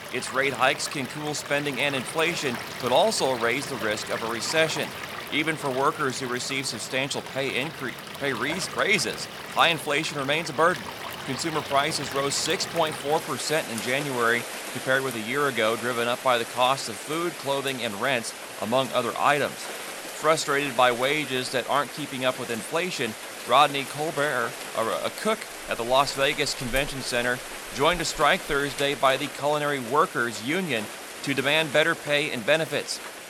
Its rate hikes can cool spending and inflation, but also raise the risk of a recession. Even for workers who receive substantial pay raises, high inflation remains a burden. Consumer prices rose 6.4 percent in January compared with a year ago, driven up by the costs of food, clothing, and rents, among other items frustrated by wages that aren't keeping up with inflation rodney colbert a cook at the las vegas convention center joined a strike thursday by the culinary workers union to demand better pay and benefits